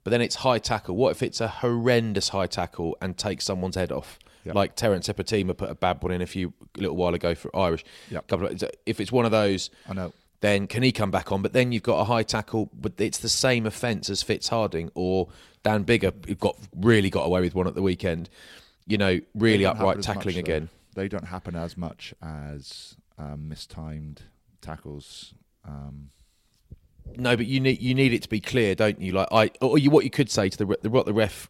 but then it's high tackle. What if it's a horrendous high tackle and takes someone's head off, yeah. like Terence Epatima put a bad one in a few a little while ago for Irish. Yeah. Of, if it's one of those, I know. Then can he come back on? But then you've got a high tackle, but it's the same offence as Fitz Harding or Dan Bigger, who Got really got away with one at the weekend, you know, really upright tackling much, again. Though. They don't happen as much as um, mistimed tackles. Um, no, but you need you need it to be clear, don't you? Like I, or you, what you could say to the, the what the ref